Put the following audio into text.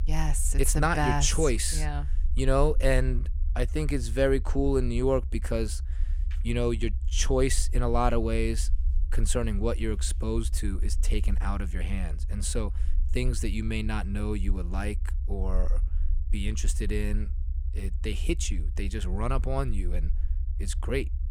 yes, it's, it's the not best. your choice. yeah, you know, And I think it's very cool in New York because, you know, your choice in a lot of ways concerning what you're exposed to is taken out of your hands. And so, Things that you may not know you would like or be interested in, it, they hit you, they just run up on you, and it's great.